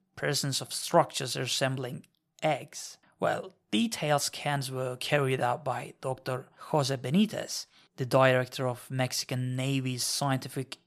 presence of structures resembling eggs. Well, detailed scans were carried out by Dr. Jose Benitez, the director of Mexican Navy's Scientific